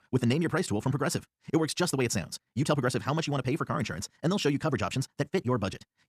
with the Name Your Price tool from Progressive. It works just the way it sounds. You tell Progressive how much you want to pay for car insurance, and they'll show you coverage options that fit your budget.